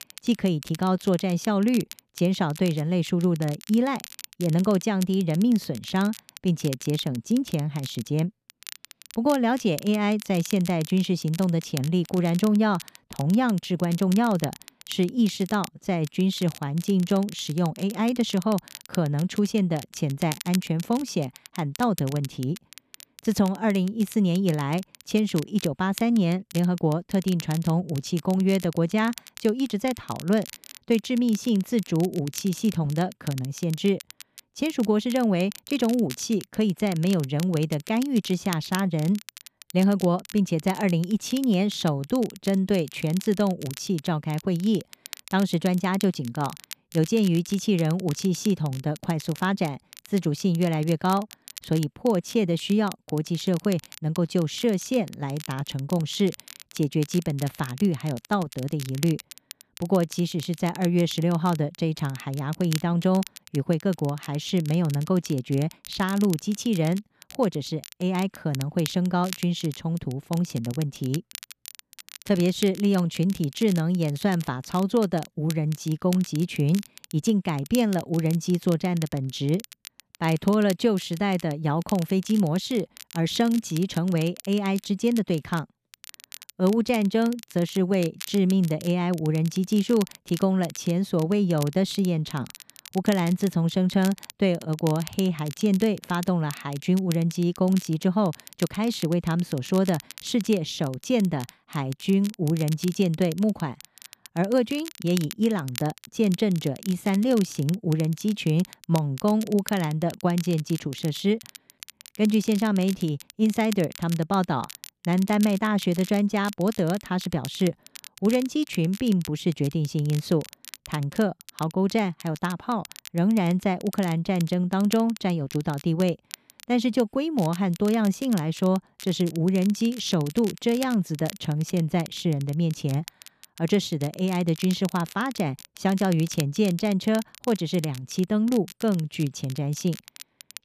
既可以提高作战效率，减少对人类输入的依赖，也能够降低人命损伤，并且节省金钱和时间。不过，了解 AI 在现代军事行动的潜力固然重要，同样至关重要的是意识到在军事环境中使用 AI 的时候可能出现的潜在安全风险和道德问题。自从二零一四年以来，签署《一九八三年联合国特定传统武器公约》的国家就一直在讨论对致命性自主武器系统的可能限制。签署国是认为这种武器可以在没有人为的干预之下杀人。联合国并且在二零一七年首度针对全自动武器召开会议，当时专家就警告，有鉴于机器人武器系统的快速发展，自主性越来越高。所以，迫切的需要国际社会能够就射线来达成共识，解决基本的法律还有道德的疑虑。不过，即使是在二月十六号的这一场海牙会议当中，与会各国还是没有能够解决杀戮机器人或者是 AI 可能会升高军事冲突风险的问题。特别是利用群体智能演算法操作的无人机攻击群，已经改变了无人机作战的本质。摆脱了旧时代的遥控飞机模式，而升级成为 AI 之间的对抗。俄乌战争则是为致命的 AI 无人机技术提供了前所未有的试验场。乌克兰自从声称对俄国黑海舰队发动了海军无人机攻击之后，就开始为他们所说的“世界首舰”的海军无人机舰队募款。而俄军也以伊朗的“见证者”一三六型无人机群猛攻乌克兰的关键基础设施。根据线上媒体 Insider 他们的报道，南丹麦大学的专家伯德他是表示，无人机群并不是决定性因素，坦克、壕沟战还有大炮仍然在乌克兰战争当中占有主导地位。但是就规模和多样性来说，这是无人机首度这样子的呈现在世人的面前。而这使得 AI 的军事化发展，相较于浅舰、战车或者是两栖登陆更具前瞻性